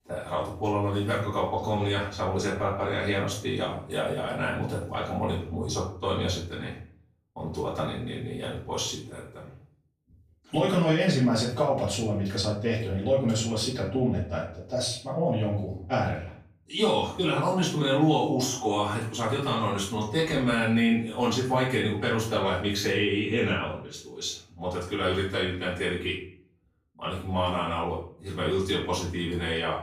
Tää rautapuolella niin verkkokauppa.com ja Samuli hienosti ja, ja, ja näin, mutta aika moni iso toimija sitten niin on tuota, niin, niin, niin, jäänyt pois siitä. Että. Loiko nuo ensimmäiset kaupat sulle, mitkä sait tehtyä, niin loiko ne sulle sitä tunnetta, että tässä mä oon jonkun äärellä? Joo, kyllähän onnistuminen luo uskoa, että kun sä oot jotain onnistunut tekemään, niin on sitten vaikea niin kun perustella, että miksi se ei enää onnistuisi. Mutta kyllä yrittäjyyteen tietenkin ainakin mä oon aina ollut hirveän yltiöpositiivinen ja,